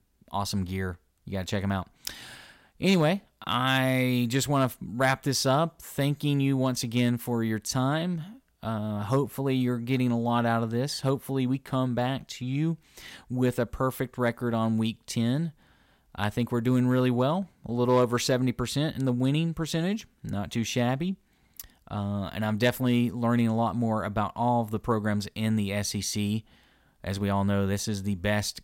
awesome gear. You got to check them out. Anyway, I just want to wrap this up thanking you once again for your time. Uh, hopefully, you're getting a lot out of this. Hopefully, we come back to you with a perfect record on week 10. I think we're doing really well, a little over 70% in the winning percentage, not too shabby. Uh, and i'm definitely learning a lot more about all of the programs in the sec. as we all know, this is the best